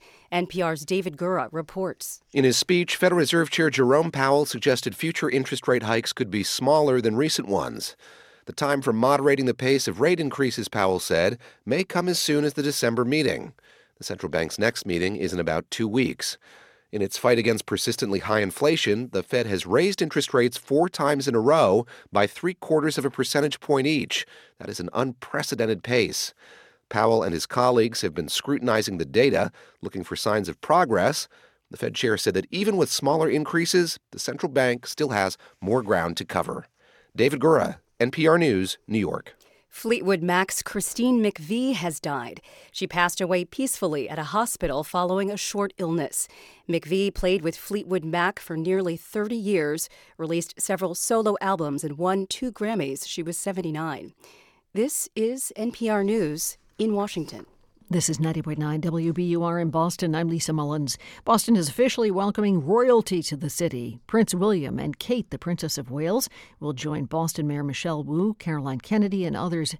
NPR's David Gurra reports. In his speech, Federal Reserve Chair Jerome Powell suggested future interest rate hikes could be smaller than recent ones. The time for moderating the pace of rate increases, Powell said, may come as soon as the December meeting. The central bank's next meeting is in about two weeks. In its fight against persistently high inflation, the Fed has raised interest rates four times in a row by three quarters of a percentage point each. That is an unprecedented pace. Powell and his colleagues have been scrutinizing the data, looking for signs of progress. The Fed chair said that even with smaller increases, the central bank still has more ground to cover. David Gura, NPR News, New York. Fleetwood Mac's Christine McVie has died. She passed away peacefully at a hospital following a short illness. McVie played with Fleetwood Mac for nearly 30 years, released several solo albums and won 2 Grammys. She was 79. This is NPR News in Washington. This is ninety point nine WBUR in Boston. I'm Lisa Mullins. Boston is officially welcoming royalty to the city. Prince William and Kate, the Princess of Wales, will join Boston Mayor Michelle Wu, Caroline Kennedy, and others